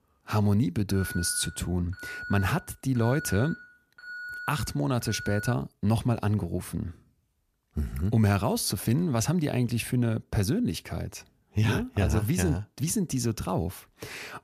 Harmoniebedürfnis zu tun? Man hat die Leute acht Monate später nochmal angerufen, Mhm. um herauszufinden, was haben die eigentlich für eine Persönlichkeit. Ja, ja, also wie, ja. sind, wie sind die so drauf?